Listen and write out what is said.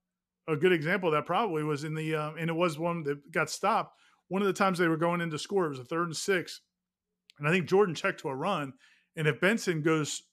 a good example of that probably was in the uh, and it was one that got stopped. One of the times they were going into score it was a third and six. And I think Jordan checked to a run. And if Benson goes